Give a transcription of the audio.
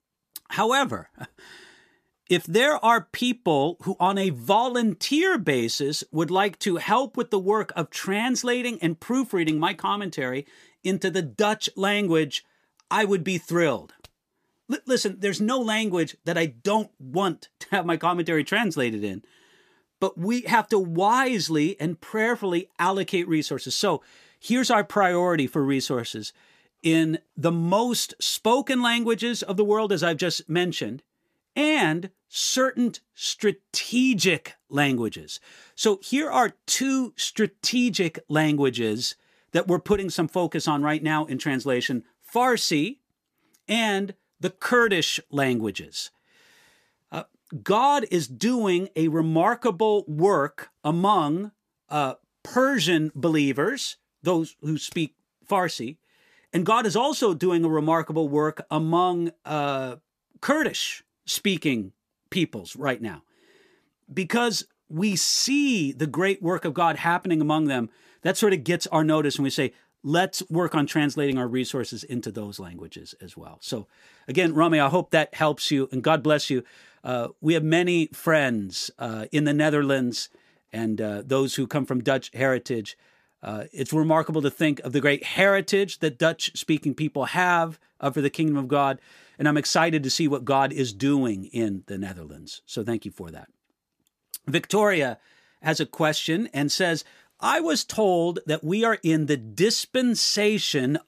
However, if there are people who, on a volunteer basis, would like to help with the work of translating and proofreading my commentary into the Dutch language, I would be thrilled. L- listen, there's no language that I don't want to have my commentary translated in. But we have to wisely and prayerfully allocate resources. So here's our priority for resources in the most spoken languages of the world, as I've just mentioned, and certain strategic languages. So here are two strategic languages that we're putting some focus on right now in translation Farsi and the Kurdish languages god is doing a remarkable work among uh, persian believers those who speak farsi and god is also doing a remarkable work among uh, kurdish speaking peoples right now because we see the great work of god happening among them that sort of gets our notice and we say Let's work on translating our resources into those languages as well. So, again, Rami, I hope that helps you and God bless you. Uh, we have many friends uh, in the Netherlands and uh, those who come from Dutch heritage. Uh, it's remarkable to think of the great heritage that Dutch speaking people have uh, for the kingdom of God. And I'm excited to see what God is doing in the Netherlands. So, thank you for that. Victoria has a question and says, I was told that we are in the dispensation